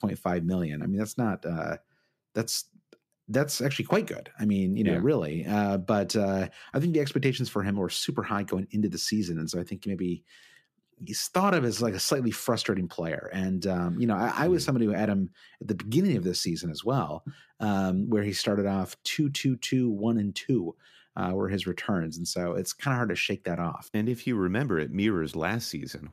five million. I mean that's not uh that's that's actually quite good. I mean, you know, yeah. really. Uh, but uh, I think the expectations for him were super high going into the season. And so I think maybe he's thought of as like a slightly frustrating player. And, um, you know, I, I was somebody who had him at the beginning of this season as well, um, where he started off 2 2 2, 1 and 2 uh, were his returns. And so it's kind of hard to shake that off. And if you remember, it mirrors last season